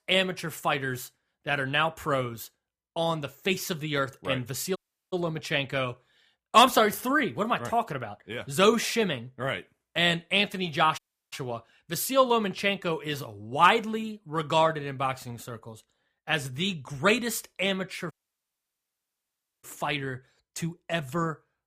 amateur fighters that are now pros on the face of the earth. Right. And Vasil Lomachenko. Oh, I'm sorry, three. What am I right. talking about? Yeah. Zoe Schimming. Right. And Anthony Joshua. Vasil Lomachenko is widely regarded in boxing circles as the greatest amateur fighter to ever